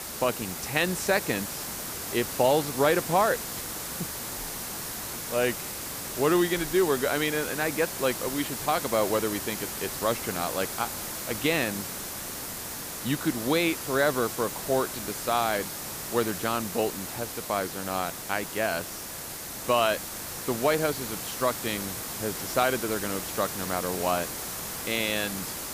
fucking ten seconds, it falls right apart. like, what are we gonna do? are go- I mean, and, and I get like we should talk about whether we think it's it's rushed or not. Like I- again, you could wait forever for a court to decide whether John Bolton testifies or not. I guess, but. The White House is obstructing, has decided that they're going to obstruct no matter what. And